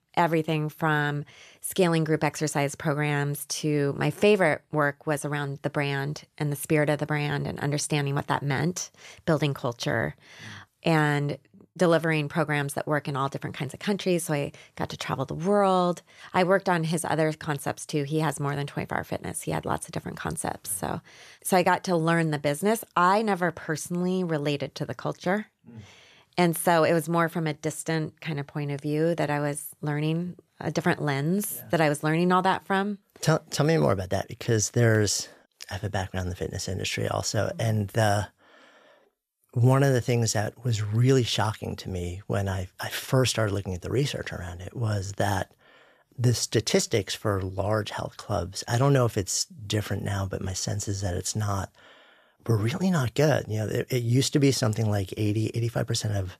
everything from scaling group exercise programs to my favorite work was around the brand and the spirit of the brand and understanding what that meant building culture and delivering programs that work in all different kinds of countries. So I got to travel the world. I worked on his other concepts too. He has more than 24 hour fitness. He had lots of different concepts. So, so I got to learn the business. I never personally related to the culture. Mm. And so it was more from a distant kind of point of view that I was learning a different lens yeah. that I was learning all that from. Tell, tell me more about that because there's, I have a background in the fitness industry also. Mm-hmm. And the one of the things that was really shocking to me when I, I first started looking at the research around it was that the statistics for large health clubs I don't know if it's different now, but my sense is that it's not, we're really not good. You know, it, it used to be something like 80, 85% of